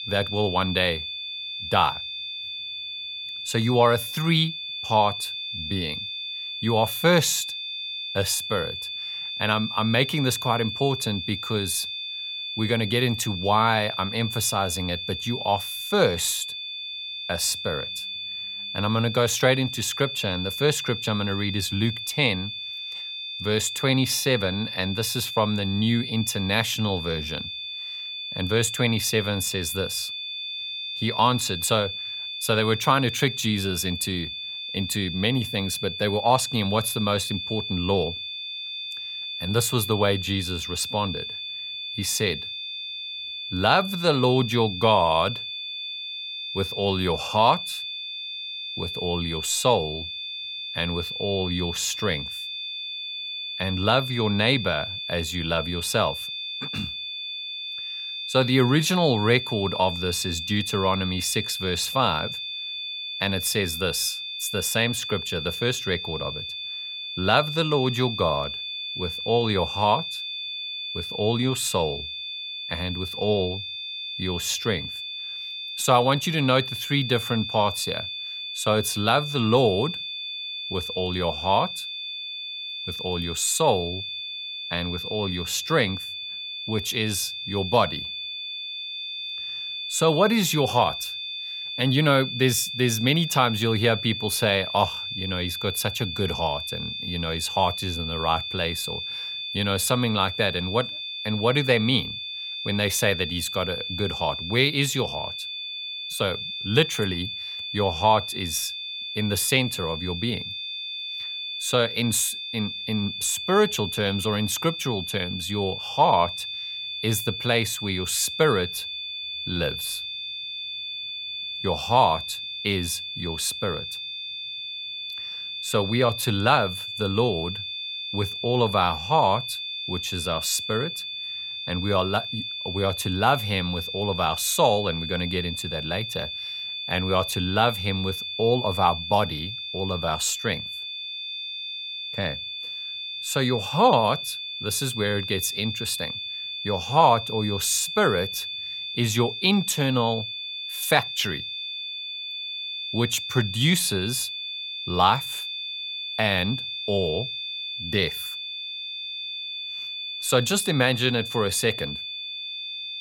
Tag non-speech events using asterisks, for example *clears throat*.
that will one day die. So you are a three part being. You are first a spirit. And I'm, I'm making this quite important because we're going to get into why I'm emphasizing it, but you are first a spirit. And I'm going to go straight into scripture. And the first scripture I'm going to read is Luke 10, verse 27. And this is from the New International Version. And verse 27 says this He answered, so, so they were trying to trick Jesus into, into many things, but they were asking him, What's the most important law? And this was the way Jesus responded He said, Love the Lord your God with all your heart. With all your soul and with all your strength. And love your neighbor as you love yourself. *clears throat* so the original record of this is Deuteronomy 6, verse 5, and it says this it's the same scripture, the first record of it. Love the Lord your God with all your heart, with all your soul, and with all your strength. So I want you to note the three different parts here. So it's love the lord with all your heart with all your soul and with all your strength which is your body. So what is your heart? And you know there's there's many times you'll hear people say oh you know he's got such a good heart and you know his heart is in the right place or you know something like that and what and what do they mean when they say that he's got a good heart where is your heart? So literally your heart is in the center of your being. So, in, in, in spiritual terms or in scriptural terms, your heart is the place where your spirit lives. Your heart is your spirit. So, we are to love the Lord with all of our heart, which is our spirit, and we are, lo- we are to love him with all of our soul, and we're going to get into that later and we are to love him with all of our body all of our strength okay so your heart this is where it gets interesting your heart or your spirit is your internal factory which produces life and or death so just imagine it for a second